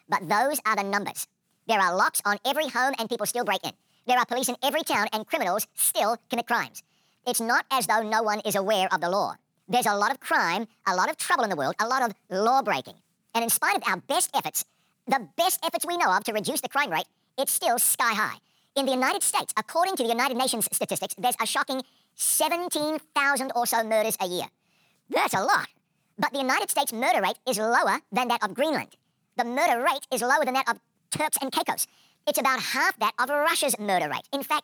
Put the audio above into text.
But those are the numbers. There are locks on every home, and people still break in. There are police in every town, and criminals still commit crimes. It's not as though no one is aware of the law. There's a lot of crime, a lot of trouble in the world, a lot of law breaking. And in spite of our best efforts, the best efforts we know of to reduce the crime rate, it's still sky high. In the United States, according to the United Nations statistics, there's a shocking 17,000 or so murders a year. That's a lot. But the United States' murder rate is lower than that of Greenland. The murder rate is lower than that of Turks and Caicos. It's about half that of Russia's murder rate. In